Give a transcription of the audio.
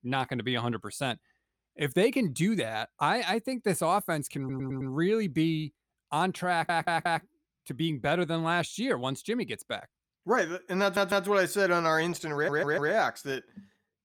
not going to be 100%. If they can do that, I, I think this offense can really be on track to being better than last year once Jimmy gets back. Right. And that's what I said on our instant reacts that.